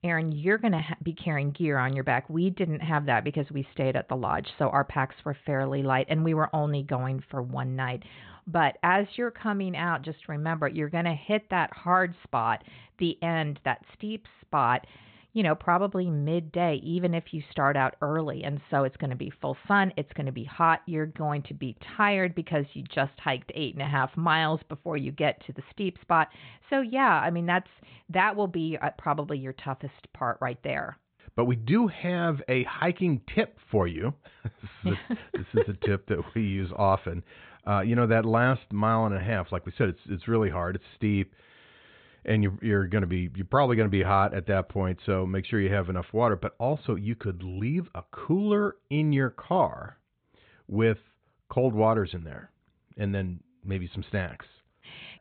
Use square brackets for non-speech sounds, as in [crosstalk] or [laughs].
Aaron, you're going to ha- be carrying gear on your back. We didn't have that because we stayed at the lodge. So our packs were fairly light and we were only going for one night. But as you're coming out, just remember, you're going to hit that hard spot, the end, that steep spot. You know, probably midday, even if you start out early, and so it's going to be full sun. It's going to be hot. You're going to be tired because you just hiked eight and a half miles before you get to the steep spot. So, yeah, I mean, that's that will be probably your toughest part right there. But we do have a hiking tip for you. This is a, [laughs] this is a tip that we use often. Uh, you know, that last mile and a half, like we said, it's it's really hard. It's steep and you are going to be you probably going to be hot at that point so make sure you have enough water but also you could leave a cooler in your car with cold waters in there and then maybe some snacks